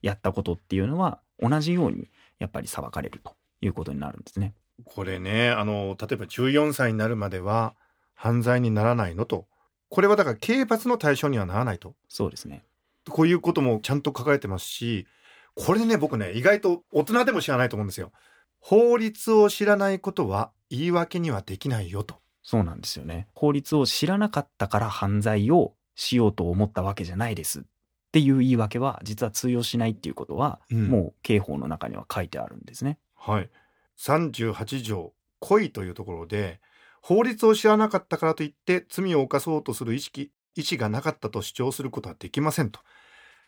やったことっていうのは同じようにやっぱり裁かれるということになるんですねこれねあの例えば14歳になるまでは犯罪にならないのとこれはだから刑罰の対象にはならないとそうですねこういうこともちゃんと書かれてますしこれね僕ね意外と大人でも知らないと思うんですよ法律を知らないことは言い訳にはできないよとそうなんですよね法律を知らなかったから犯罪をしようと思ったわけじゃないですっていう言い訳は実は通用しないっていうことはもう刑法の中には書いてあるんですねはい38条恋というところで法律を知らなかったからといって罪を犯そうとする意識意思がなかったと主張することはできませんと